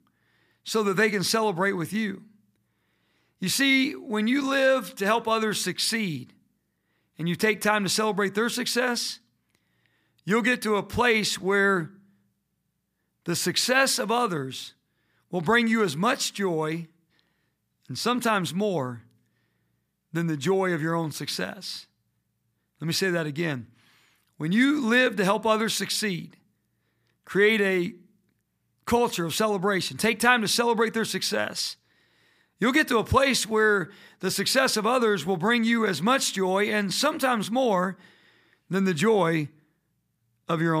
so that they can celebrate with you. You see, when you live to help others succeed and you take time to celebrate their success, you'll get to a place where. The success of others will bring you as much joy and sometimes more than the joy of your own success. Let me say that again. When you live to help others succeed, create a culture of celebration, take time to celebrate their success, you'll get to a place where the success of others will bring you as much joy and sometimes more than the joy of your